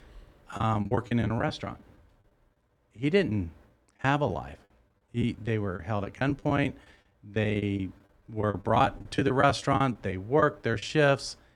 um, working in a restaurant. He didn't have a life. He they were held at gunpoint. They were brought to the restaurant. They worked their shifts,